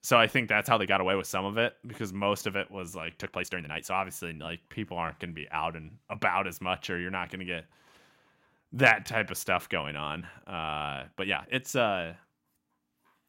so i think that's how they got away with some of it because most of it was like took place during the night so obviously like people aren't going to be out and about as much or you're not going to get that type of stuff going on Uh, but yeah it's uh